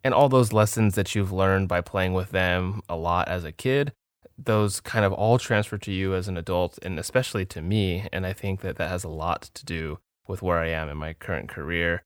and all those lessons that you've learned by playing with them a lot as a kid those kind of all transfer to you as an adult and especially to me and i think that that has a lot to do with where i am in my current career